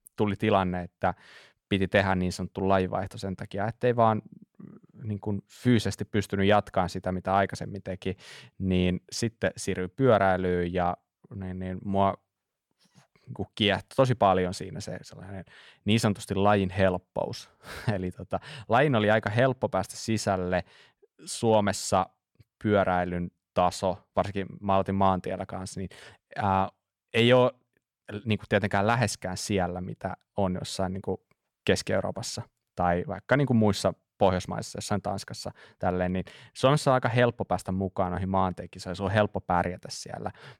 tuli tilanne, että piti tehdä niin sanottu lajivaihto sen takia, ettei vaan niin kuin, fyysisesti pystynyt jatkaan sitä, mitä aikaisemmin teki, niin sitten siirryi pyöräilyyn ja niin, niin, mua niin kiet tosi paljon siinä se sellainen niin sanotusti lain helppous. Eli tota, lain oli aika helppo päästä sisälle Suomessa pyöräilyn taso, varsinkin mä maantiellä kanssa, niin ää, ei ole niin kuin, tietenkään läheskään siellä, mitä on jossain... Niin kuin, Keski-Euroopassa tai vaikka niin kuin muissa pohjoismaisissa, jossain Tanskassa, tälleen, niin Suomessa on aika helppo päästä mukaan noihin Se on helppo pärjätä siellä